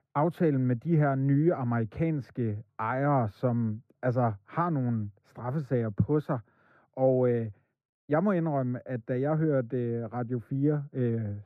aftalen med de her nye amerikanske ejere, som altså har nogle straffesager på sig. Og øh, jeg må indrømme, at da jeg hørte Radio 4